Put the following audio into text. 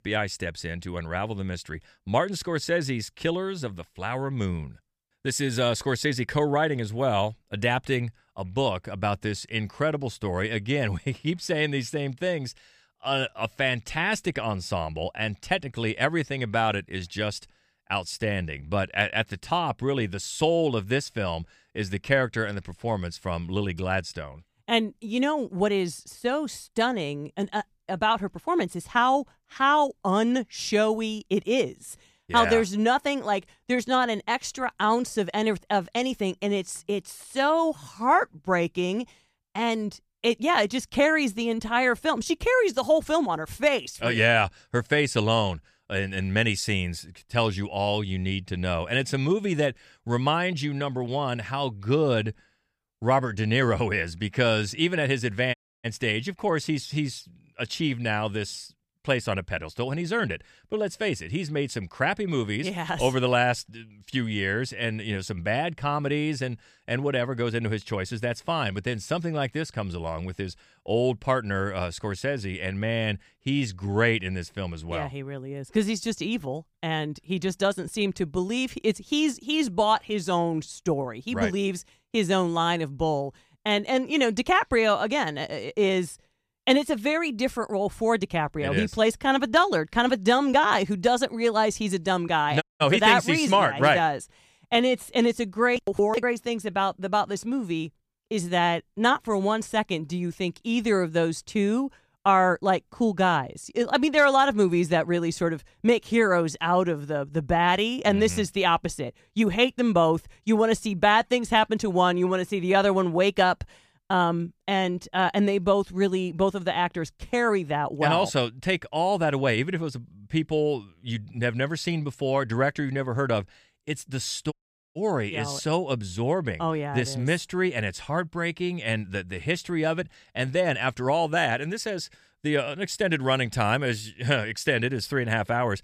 steps in to unravel the mystery. Martin Scorsese's Killers of the Flower Moon this is uh, scorsese co-writing as well adapting a book about this incredible story again we keep saying these same things a, a fantastic ensemble and technically everything about it is just outstanding but at, at the top really the soul of this film is the character and the performance from lily gladstone and you know what is so stunning and, uh, about her performance is how how unshowy it is yeah. how there's nothing like there's not an extra ounce of any- of anything and it's it's so heartbreaking and it yeah it just carries the entire film she carries the whole film on her face oh right? uh, yeah her face alone in, in many scenes tells you all you need to know and it's a movie that reminds you number 1 how good robert de niro is because even at his advanced age of course he's he's achieved now this Place on a pedestal, and he's earned it. But let's face it; he's made some crappy movies yes. over the last few years, and you know some bad comedies, and and whatever goes into his choices, that's fine. But then something like this comes along with his old partner uh, Scorsese, and man, he's great in this film as well. Yeah, he really is because he's just evil, and he just doesn't seem to believe it's he's he's bought his own story. He right. believes his own line of bull, and and you know, DiCaprio again is. And it's a very different role for DiCaprio. It he is. plays kind of a dullard, kind of a dumb guy who doesn't realize he's a dumb guy. No, for he that thinks reason, he's smart, right? He does. And it's and it's a great one of the great things about about this movie is that not for one second do you think either of those two are like cool guys. I mean, there are a lot of movies that really sort of make heroes out of the the baddie, and mm-hmm. this is the opposite. You hate them both, you wanna see bad things happen to one, you wanna see the other one wake up. Um and uh, and they both really both of the actors carry that well and also take all that away even if it was people you have never seen before director you've never heard of it's the story you is know. so absorbing oh yeah this it is. mystery and it's heartbreaking and the the history of it and then after all that and this has the uh, an extended running time as uh, extended is three and a half hours